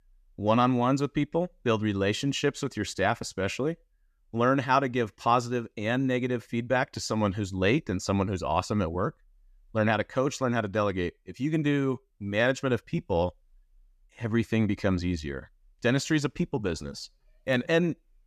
One-on-ones with people, build relationships with your staff especially. Learn how to give positive and negative feedback to someone who's late and someone who's awesome at work. Learn how to coach, learn how to delegate. If you can do management of people, everything becomes easier. Dentistry is a people business. And and